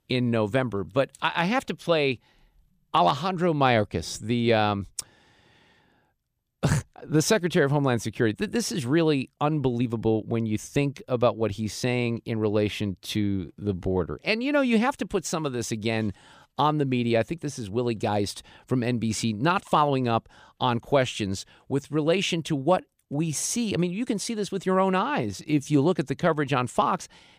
In November, but I have to play Alejandro Mayorkas, the um, the Secretary of Homeland Security. This is really unbelievable when you think about what he's saying in relation to the border. And you know, you have to put some of this again on the media. I think this is Willie Geist from NBC, not following up on questions with relation to what. We see. I mean, you can see this with your own eyes if you look at the coverage on Fox.